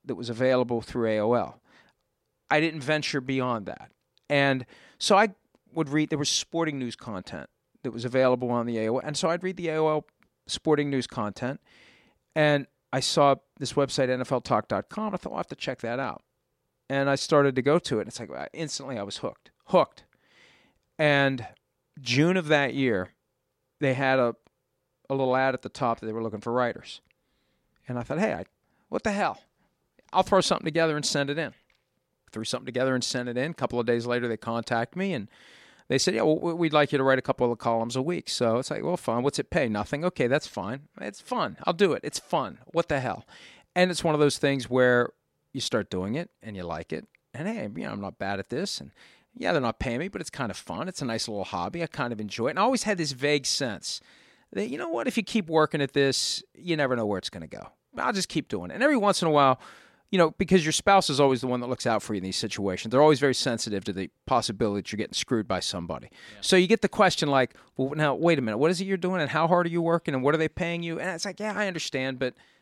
that was available through AOL. I didn't venture beyond that. And so I would read, there was sporting news content that was available on the aol and so i'd read the aol sporting news content and i saw this website nfltalk.com i thought i'll well, have to check that out and i started to go to it and it's like instantly i was hooked hooked and june of that year they had a a little ad at the top that they were looking for writers and i thought hey I, what the hell i'll throw something together and send it in threw something together and sent it in a couple of days later they contact me and they said, "Yeah, well, we'd like you to write a couple of columns a week." So it's like, "Well, fine. What's it pay? Nothing. Okay, that's fine. It's fun. I'll do it. It's fun. What the hell?" And it's one of those things where you start doing it and you like it. And hey, you know, I'm not bad at this. And yeah, they're not paying me, but it's kind of fun. It's a nice little hobby. I kind of enjoy it. And I always had this vague sense that you know what, if you keep working at this, you never know where it's going to go. But I'll just keep doing it. And every once in a while. You know, because your spouse is always the one that looks out for you in these situations. They're always very sensitive to the possibility that you're getting screwed by somebody. Yeah. So you get the question, like, well, now, wait a minute, what is it you're doing? And how hard are you working? And what are they paying you? And it's like, yeah, I understand, but